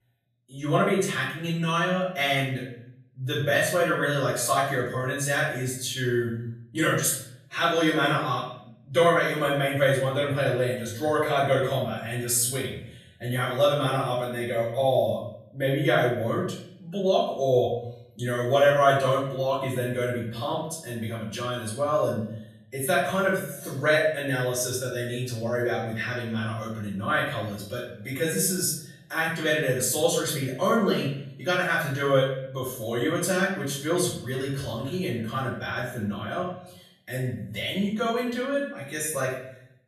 you want to be attacking in Naya, and the best way to really like psych your opponents out is to, you know, just have all your mana up don't worry about your main phase one don't play a land, just draw a card go to combat and just swing and you have 11 mana up and they go oh maybe i won't block or you know whatever i don't block is then going to be pumped and become a giant as well and it's that kind of threat analysis that they need to worry about with having mana open in naya colors but because this is activated at a sorcery speed only you're going kind to of have to do it before you attack which feels really clunky and kind of bad for naya and then you go into it i guess like